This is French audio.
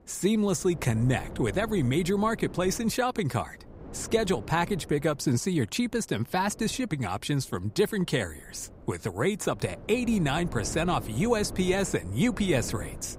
Seamlessly connect with every major marketplace and shopping cart. Schedule package pickups and see your cheapest and fastest shipping options from different carriers with rates up to 89% off USPS and UPS rates